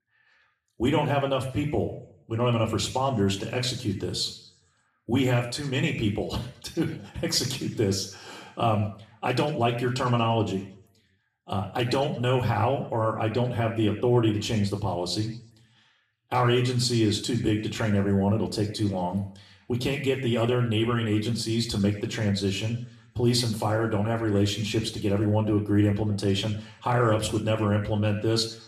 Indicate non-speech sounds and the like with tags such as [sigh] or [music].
We don't have enough people. We don't have enough responders to execute this. We have too many people [laughs] to [laughs] execute this. Um, I don't like your terminology. Uh, I don't know how, or I don't have the authority to change the policy. Our agency is too big to train everyone; it'll take too long. We can't get the other neighboring agencies to make the transition. Police and fire don't have relationships to get everyone to agree to implementation. Higher ups would never implement this.